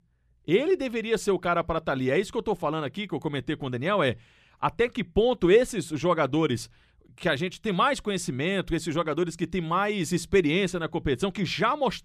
ele deveria ser o cara para ali é isso que eu tô falando aqui que eu comentei com o Daniel é até que ponto esses jogadores, que a gente tem mais conhecimento, esses jogadores que tem mais experiência na competição, que já